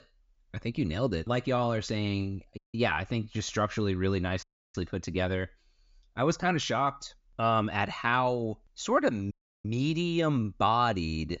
I think you nailed it. Like y'all are saying, yeah, I think just structurally, really nicely put together. I was kind of shocked. Um, at how sort of medium bodied